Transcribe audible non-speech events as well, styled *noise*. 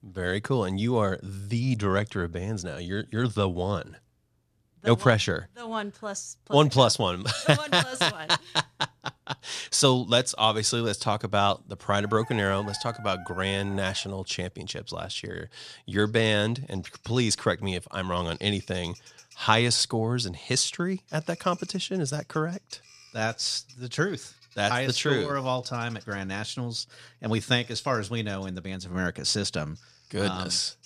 Very cool. And you are the director of bands now. You're you're the one. The no one, pressure. The one plus, plus one plus one. The one plus one. *laughs* So let's obviously, let's talk about the pride of broken arrow. Let's talk about grand national championships last year, your band. And please correct me if I'm wrong on anything, highest scores in history at that competition. Is that correct? That's the truth. That's highest the truth score of all time at grand nationals. And we think as far as we know, in the bands of America system, goodness, um,